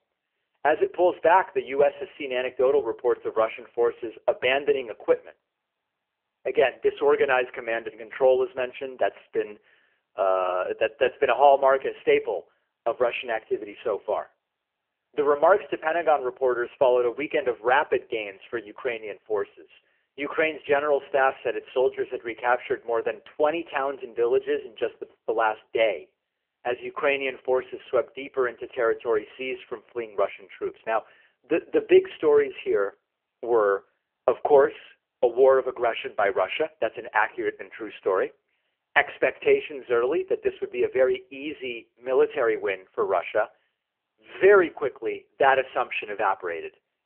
As it pulls back, the U.S. has seen anecdotal reports of Russian forces abandoning equipment. Again, disorganized command and control is mentioned. That's been uh, that that's been a hallmark, a staple of Russian activity so far. The remarks to Pentagon reporters followed a weekend of rapid gains for Ukrainian forces. Ukraine's general staff said its soldiers had recaptured more than 20 towns and villages in just the last day as Ukrainian forces swept deeper into territory seized from fleeing Russian troops. Now, the, the big stories here were, of course, a war of aggression by Russia. That's an accurate and true story. Expectations early that this would be a very easy military win for Russia. Very quickly, that assumption evaporated.